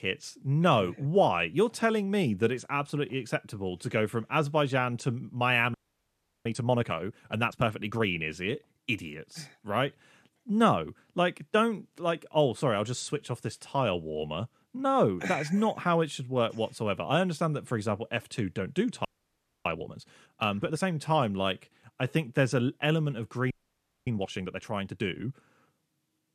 No, why? You're telling me that it's absolutely acceptable to go from Azerbaijan to Miami to Monaco, and that's perfectly green, is it? Idiots, right? No. Like don't like, oh, sorry, I'll just switch off this tire warmer. No, that's not how it should work whatsoever. I understand that, for example, F2 don't do tire warmers, um, but at the same time, like I think there's an element of greenwashing that they're trying to do